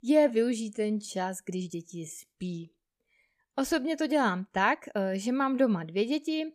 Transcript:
je využít ten čas, když děti spí. Osobně to dělám tak, že mám doma dvě děti,